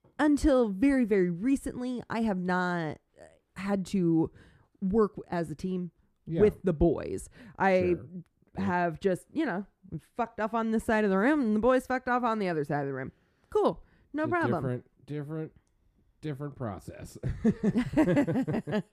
until very very recently, I have not. Had to work as a team yeah. with the boys. I sure. have yeah. just you know fucked off on this side of the room, and the boys fucked off on the other side of the room. Cool, no a problem. Different, different, different process.